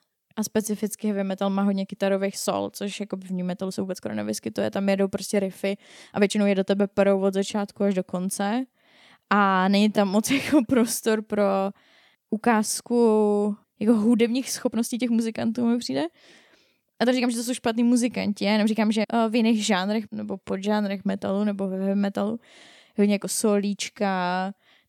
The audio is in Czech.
A specificky heavy metal má hodně kytarových sol, což jako v ní metalu se vůbec skoro nevyskytuje. Tam jedou prostě riffy a většinou je do tebe parou od začátku až do konce. A není tam moc jako prostor pro ukázku jako hudebních schopností těch muzikantů mi přijde. A tady říkám, že to jsou špatný muzikanti, já jenom říkám, že v jiných žánrech nebo žánrech metalu nebo heavy metalu je hodně jako solíčka,